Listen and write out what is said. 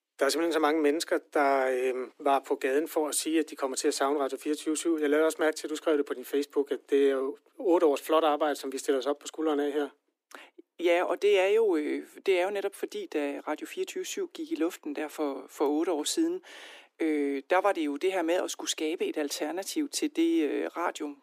Der er simpelthen så mange mennesker, der øh, var på gaden for at sige, at de kommer til at savne radio 24-7. Jeg lavede også mærke til, at du skrev det på din Facebook, at det er jo otte års flot arbejde, som vi stiller os op på skuldrene af her. Ja, og det er, jo, det er jo netop fordi, da Radio 24 gik i luften der for otte for år siden, øh, der var det jo det her med at skulle skabe et alternativ til det øh, radio,